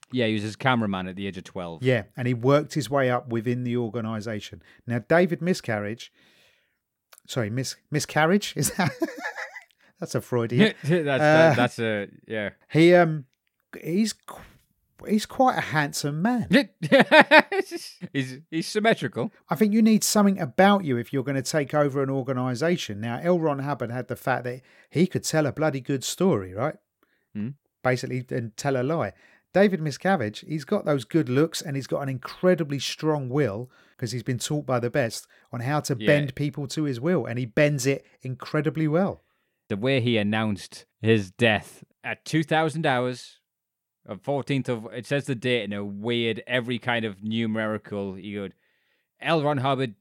Yeah, he was his cameraman at the age of 12. Yeah. And he worked his way up within the organization. Now, David Miscavige. Sorry, mis- miscarriage is that? that's a Freudian. Yeah, that's, uh, that, that's a yeah. He um, he's qu- he's quite a handsome man. he's he's symmetrical. I think you need something about you if you're going to take over an organisation. Now, Elron Hubbard had the fact that he could tell a bloody good story, right? Mm. Basically, and tell a lie. David Miscavige, he's got those good looks, and he's got an incredibly strong will because he's been taught by the best on how to yeah. bend people to his will, and he bends it incredibly well. The way he announced his death at two thousand hours, of fourteenth of it says the date in a weird every kind of numerical. you L. "Elron Hubbard